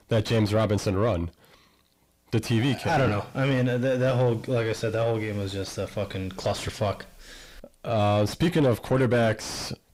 that James Robinson run. The TV camera. I don't know. I mean, that, that whole like I said, that whole game was just a fucking clusterfuck. Uh, speaking of quarterbacks